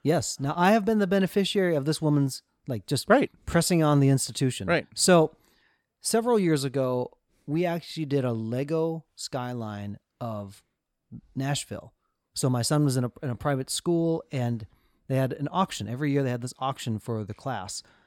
Yes. Now I have been the beneficiary of this woman's like just right. pressing on the institution. Right. So several years ago we actually did a lego skyline of nashville so my son was in a, in a private school and they had an auction every year they had this auction for the class